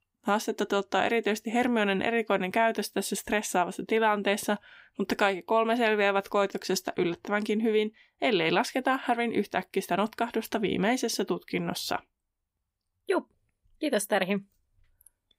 Haastetta tuottaa erityisesti hermionen erikoinen käytös tässä stressaavassa tilanteessa, mutta kaikki kolme selviävät koetuksesta yllättävänkin hyvin, ellei lasketa harvin yhtäkkiä sitä notkahdusta viimeisessä tutkinnossa. Joo. Kiitos, Terhi.